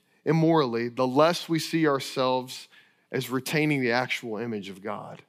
immorally, the less we see ourselves as retaining the actual image of God.